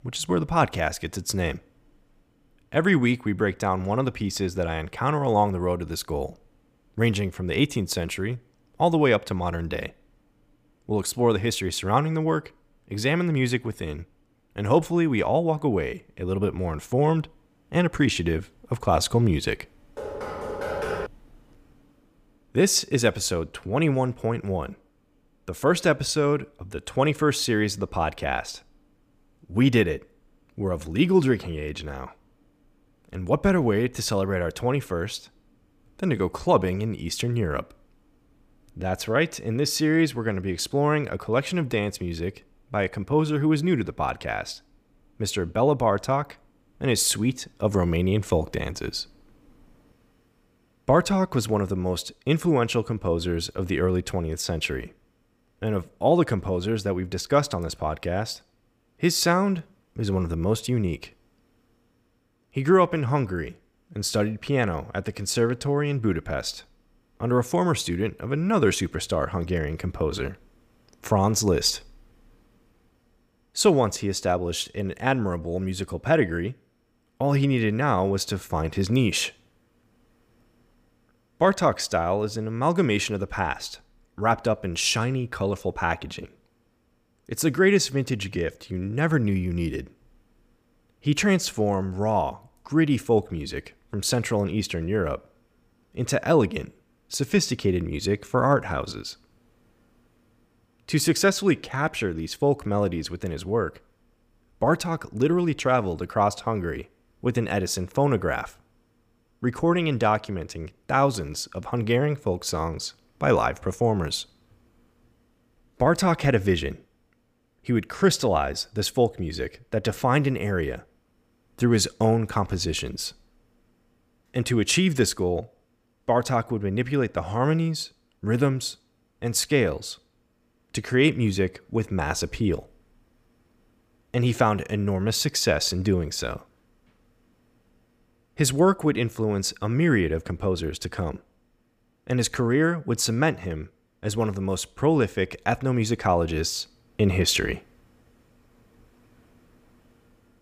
which is where the podcast gets its name. Every week, we break down one of the pieces that I encounter along the road to this goal, ranging from the 18th century all the way up to modern day. We'll explore the history surrounding the work, examine the music within, and hopefully, we all walk away a little bit more informed. And appreciative of classical music. This is episode 21.1, the first episode of the 21st series of the podcast. We did it. We're of legal drinking age now. And what better way to celebrate our 21st than to go clubbing in Eastern Europe? That's right, in this series, we're going to be exploring a collection of dance music by a composer who is new to the podcast, Mr. Bella Bartok. And his suite of Romanian folk dances. Bartok was one of the most influential composers of the early 20th century, and of all the composers that we've discussed on this podcast, his sound is one of the most unique. He grew up in Hungary and studied piano at the conservatory in Budapest under a former student of another superstar Hungarian composer, Franz Liszt. So once he established an admirable musical pedigree, all he needed now was to find his niche. Bartok's style is an amalgamation of the past, wrapped up in shiny, colorful packaging. It's the greatest vintage gift you never knew you needed. He transformed raw, gritty folk music from Central and Eastern Europe into elegant, sophisticated music for art houses. To successfully capture these folk melodies within his work, Bartok literally traveled across Hungary. With an Edison phonograph, recording and documenting thousands of Hungarian folk songs by live performers. Bartok had a vision. He would crystallize this folk music that defined an area through his own compositions. And to achieve this goal, Bartok would manipulate the harmonies, rhythms, and scales to create music with mass appeal. And he found enormous success in doing so. His work would influence a myriad of composers to come, and his career would cement him as one of the most prolific ethnomusicologists in history.